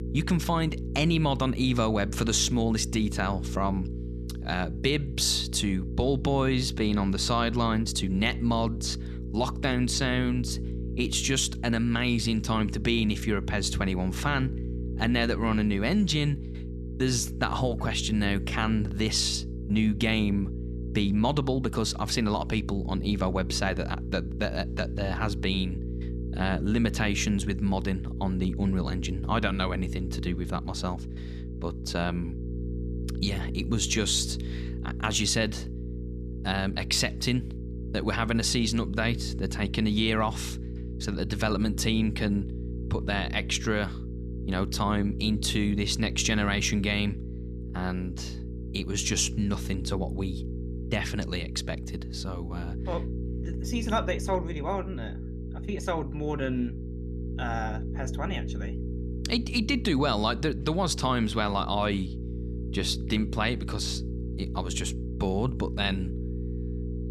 You can find any mod on EvoWeb for the smallest detail, from uh, bibs to ball boys being on the sidelines to net mods, lockdown sounds. It's just an amazing time to be in if you're a PES Twenty One fan. And now that we're on a new engine, there's that whole question now: Can this new game? Be moddable because i've seen a lot of people on evoweb say that that, that that there has been uh, limitations with modding on the unreal engine. i don't know anything to do with that myself but um, yeah it was just as you said um, accepting that we're having a season update they're taking a year off so that the development team can put their extra you know, time into this next generation game and it was just nothing to what we definitely expected so uh well the season update sold really well didn't it i think it sold more than uh past 20 actually it, it did do well like there, there was times where like i just didn't play it because it, i was just bored but then